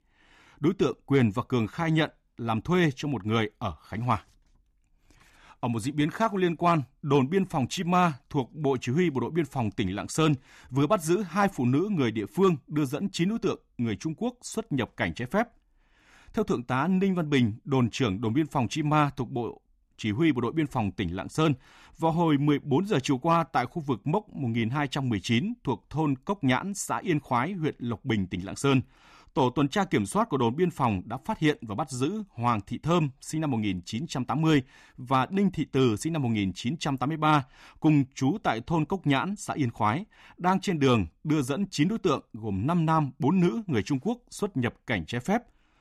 Đối tượng Quyền và Cường khai nhận làm thuê cho một người ở Khánh Hòa. Ở một diễn biến khác liên quan, đồn biên phòng Chi Ma thuộc Bộ Chỉ huy Bộ đội Biên phòng tỉnh Lạng Sơn vừa bắt giữ hai phụ nữ người địa phương đưa dẫn 9 đối tượng người Trung Quốc xuất nhập cảnh trái phép theo Thượng tá Ninh Văn Bình, đồn trưởng đồn biên phòng Chi Ma thuộc Bộ Chỉ huy Bộ đội Biên phòng tỉnh Lạng Sơn, vào hồi 14 giờ chiều qua tại khu vực mốc 1219 thuộc thôn Cốc Nhãn, xã Yên Khoái, huyện Lộc Bình, tỉnh Lạng Sơn, Tổ tuần tra kiểm soát của đồn biên phòng đã phát hiện và bắt giữ Hoàng Thị Thơm, sinh năm 1980, và Đinh Thị Từ, sinh năm 1983, cùng chú tại thôn Cốc Nhãn, xã Yên Khói, đang trên đường đưa dẫn 9 đối tượng gồm 5 nam, 4 nữ, người Trung Quốc xuất nhập cảnh trái phép,